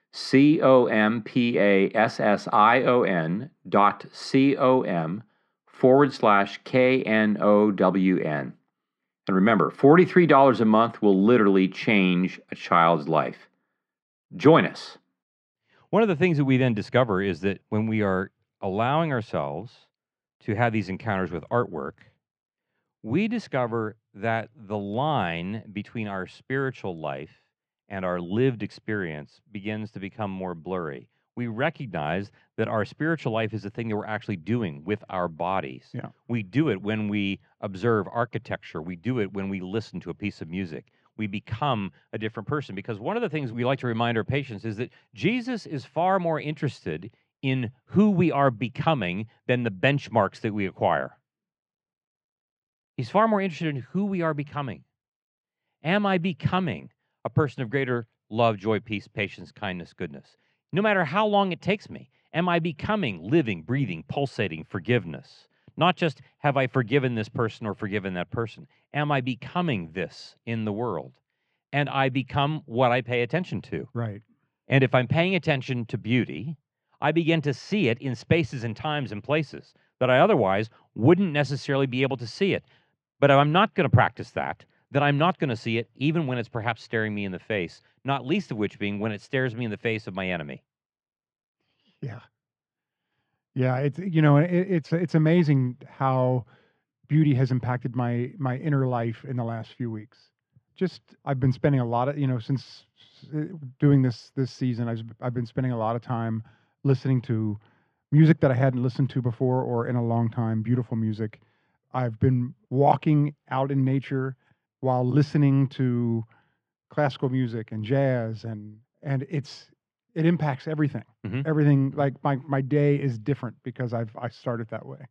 c o m p a s s i o n dot c o m forward slash k n o w n. And remember, $43 a month will literally change a child's life. Join us. One of the things that we then discover is that when we are allowing ourselves to have these encounters with artwork, we discover that the line between our spiritual life and our lived experience begins to become more blurry. We recognize that our spiritual life is the thing that we're actually doing with our bodies. Yeah. We do it when we observe architecture, we do it when we listen to a piece of music. We become a different person. Because one of the things we like to remind our patients is that Jesus is far more interested in who we are becoming than the benchmarks that we acquire. He's far more interested in who we are becoming. Am I becoming a person of greater love, joy, peace, patience, kindness, goodness? No matter how long it takes me, am I becoming living, breathing, pulsating, forgiveness? Not just have I forgiven this person or forgiven that person. Am I becoming this in the world? And I become what I pay attention to. Right. And if I'm paying attention to beauty, I begin to see it in spaces and times and places that I otherwise wouldn't necessarily be able to see it. But if I'm not going to practice that, then I'm not going to see it even when it's perhaps staring me in the face, not least of which being when it stares me in the face of my enemy. Yeah. Yeah, it's you know it, it's it's amazing how beauty has impacted my my inner life in the last few weeks. Just I've been spending a lot of, you know, since doing this this season I've I've been spending a lot of time listening to music that I hadn't listened to before or in a long time, beautiful music. I've been walking out in nature while listening to classical music and jazz and and it's it impacts everything mm-hmm. everything like my my day is different because i've i started that way